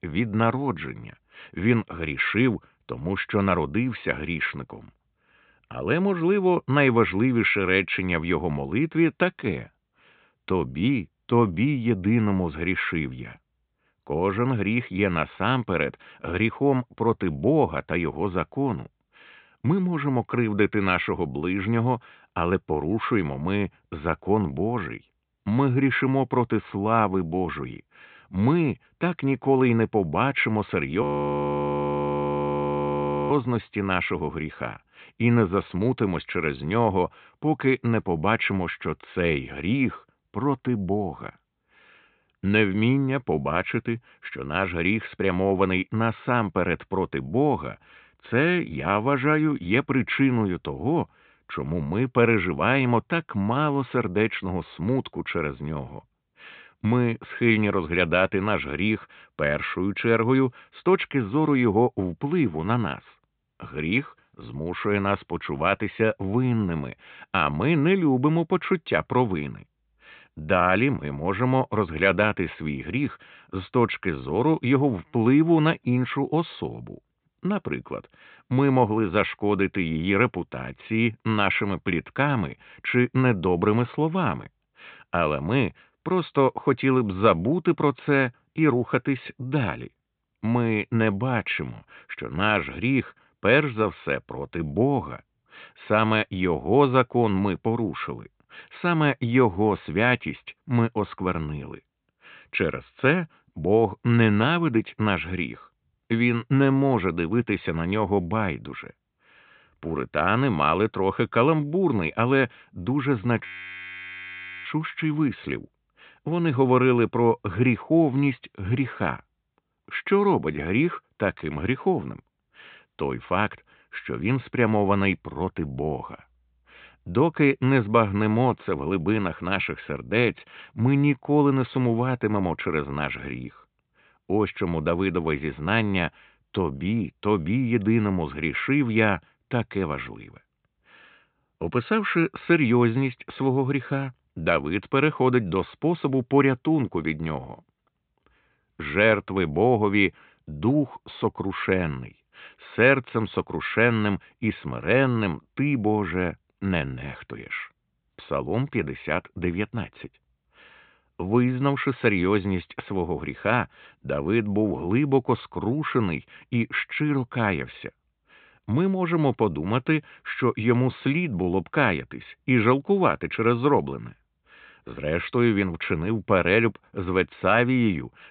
від народження. Він грішив, тому що народився грішником. Але, можливо, найважливіше речення в його молитві таке тобі, тобі єдиному згрішив я». Кожен гріх є насамперед гріхом проти Бога та Його закону. Ми можемо кривдити нашого ближнього, але порушуємо ми закон Божий. Ми грішимо проти слави Божої, ми так ніколи й не побачимо серйозності нашого гріха. І не засмутимось через нього, поки не побачимо, що цей гріх проти Бога. Невміння побачити, що наш гріх спрямований насамперед проти Бога, це, я вважаю, є причиною того, чому ми переживаємо так мало сердечного смутку через нього. Ми схильні розглядати наш гріх першою чергою з точки зору його впливу на нас. Гріх Змушує нас почуватися винними, а ми не любимо почуття провини далі ми можемо розглядати свій гріх з точки зору його впливу на іншу особу. Наприклад, ми могли зашкодити її репутації нашими плітками чи недобрими словами, але ми просто хотіли б забути про це і рухатись далі. Ми не бачимо, що наш гріх. Перш за все проти Бога. Саме Його закон ми порушили, саме Його святість ми осквернили. Через це Бог ненавидить наш гріх, він не може дивитися на нього байдуже. Пуритани мали трохи каламбурний, але дуже значущий вислів вони говорили про гріховність гріха. Що робить гріх таким гріховним? Той факт. Що він спрямований проти Бога. Доки не збагнемо це в глибинах наших сердець, ми ніколи не сумуватимемо через наш гріх. Ось чому Давидове зізнання тобі, тобі єдиному згрішив я таке важливе. Описавши серйозність свого гріха, Давид переходить до способу порятунку від нього. Жертви Богові дух сокрушений. Серцем сокрушенним і смиренним, ти, Боже, не нехтуєш. Псалом 50, 19. Визнавши серйозність свого гріха, Давид був глибоко скрушений і щиро каявся. Ми можемо подумати, що йому слід було б каятись і жалкувати через зроблене. Зрештою, він вчинив перелюб з Вецавією